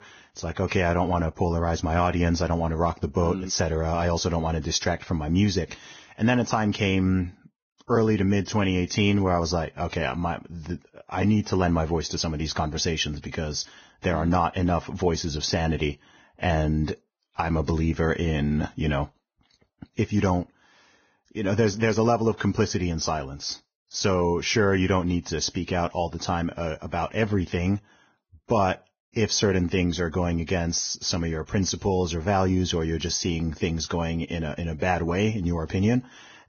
like okay i don't want to polarize my audience i don't want to rock the boat mm. etc i also don't want to distract from my music and then a time came early to mid 2018 where i was like okay I'm my, th- i need to lend my voice to some of these conversations because there are not enough voices of sanity and i'm a believer in you know if you don't you know there's there's a level of complicity in silence so sure you don't need to speak out all the time uh, about everything but if certain things are going against some of your principles or values or you're just seeing things going in a, in a bad way in your opinion